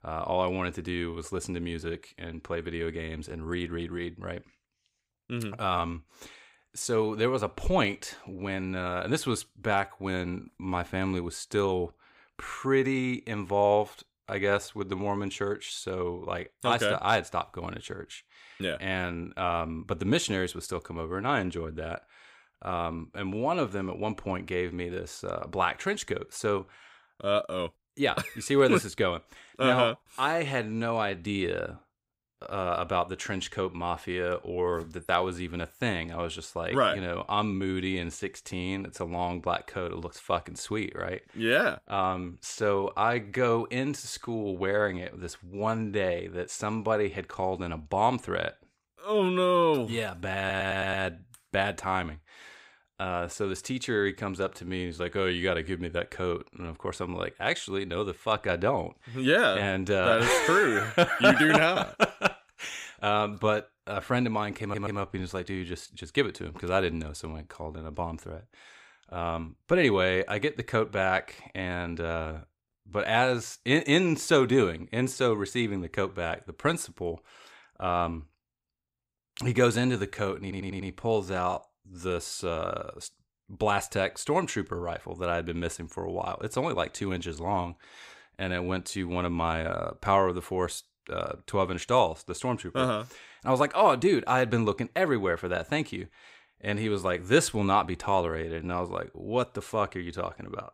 Uh, all I wanted to do was listen to music and play video games and read read read right. Mm-hmm. Um, so there was a point when, uh, and this was back when my family was still pretty involved, I guess, with the Mormon Church. So, like, okay. I st- I had stopped going to church, yeah, and um, but the missionaries would still come over, and I enjoyed that. Um, and one of them at one point gave me this uh, black trench coat. So, uh oh, yeah, you see where this is going? Now uh-huh. I had no idea. Uh, about the trench coat mafia, or that that was even a thing. I was just like, right. you know, I'm Moody and 16. It's a long black coat. It looks fucking sweet, right? Yeah. Um. So I go into school wearing it. This one day that somebody had called in a bomb threat. Oh no. Yeah. Bad. Bad timing. Uh. So this teacher, he comes up to me. and He's like, "Oh, you got to give me that coat." And of course, I'm like, "Actually, no, the fuck, I don't." Yeah. And uh, that is true. You do not. Um, but a friend of mine came up and was like, dude, just just give it to him because I didn't know someone called in a bomb threat. Um but anyway, I get the coat back and uh but as in, in so doing, in so receiving the coat back, the principal um he goes into the coat and he pulls out this uh Blast tech stormtrooper rifle that I had been missing for a while. It's only like two inches long, and it went to one of my uh Power of the Force. 12 uh, inch dolls, the stormtrooper. Uh-huh. And I was like, oh, dude, I had been looking everywhere for that. Thank you. And he was like, this will not be tolerated. And I was like, what the fuck are you talking about?